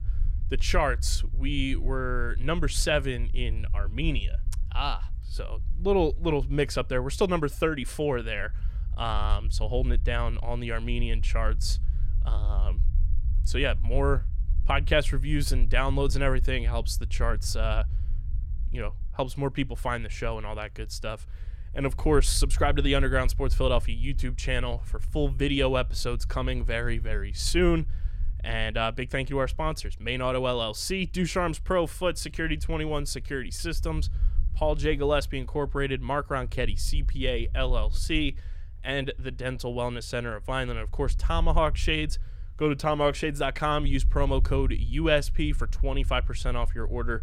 the charts, we were number seven in Armenia. Ah, so little little mix up there. We're still number thirty four there, um, so holding it down on the Armenian charts. Um, so yeah, more podcast reviews and downloads and everything helps the charts. Uh, you know, helps more people find the show and all that good stuff. And, of course, subscribe to the Underground Sports Philadelphia YouTube channel for full video episodes coming very, very soon. And a big thank you to our sponsors, Main Auto LLC, Ducharme's Pro Foot Security 21 Security Systems, Paul J. Gillespie Incorporated, Mark Ronchetti CPA LLC, and the Dental Wellness Center of Vineland. And, of course, Tomahawk Shades. Go to TomahawkShades.com. Use promo code USP for 25% off your order